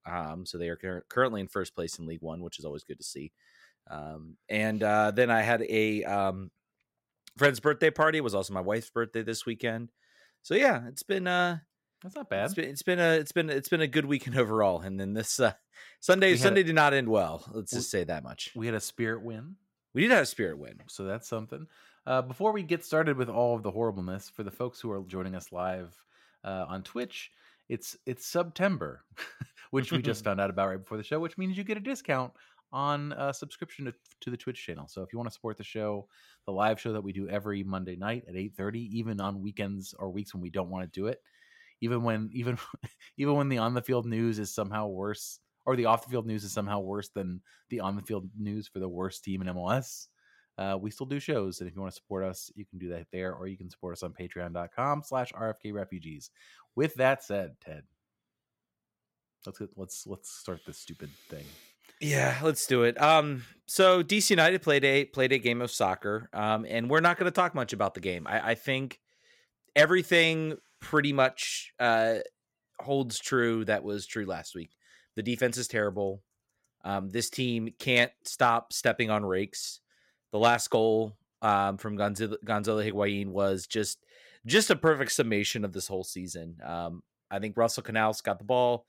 Um, so they are cur- currently in first place in league one, which is always good to see. Um, and, uh, then I had a, um, friend's birthday party it was also my wife's birthday this weekend. So yeah, it's been, uh, that's not bad. It's been, it's been a, it's been, it's been a good weekend overall. And then this, uh, Sunday, Sunday a, did not end well. Let's we, just say that much. We had a spirit win. We did have a spirit win, so that's something. Uh, before we get started with all of the horribleness, for the folks who are joining us live uh, on Twitch, it's it's September, which we just found out about right before the show, which means you get a discount on a subscription to, to the Twitch channel. So if you want to support the show, the live show that we do every Monday night at eight thirty, even on weekends or weeks when we don't want to do it, even when even even when the on the field news is somehow worse. Or the off the field news is somehow worse than the on the field news for the worst team in MLS. Uh, we still do shows. And if you want to support us, you can do that there, or you can support us on patreon.com slash RFK Refugees. With that said, Ted, let's let's let's start this stupid thing. Yeah, let's do it. Um, so, DC United played a, played a game of soccer, um, and we're not going to talk much about the game. I, I think everything pretty much uh, holds true that was true last week. The defense is terrible. Um, this team can't stop stepping on rakes. The last goal um, from Gonz- Gonzalo Higuain was just just a perfect summation of this whole season. Um, I think Russell Canals got the ball,